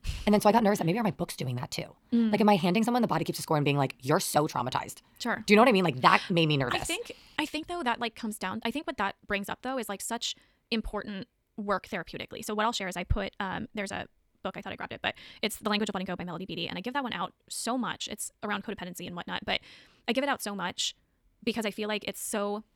And then so I got nervous that maybe are my books doing that too. Mm. Like am I handing someone the body keeps a score and being like, You're so traumatized. Sure. Do you know what I mean? Like that made me nervous. I think I think though that like comes down I think what that brings up though is like such important work therapeutically. So what I'll share is I put um there's a Book. I thought I grabbed it, but it's The Language of Letting Go by Melody Beattie. And I give that one out so much. It's around codependency and whatnot, but I give it out so much because I feel like it's so,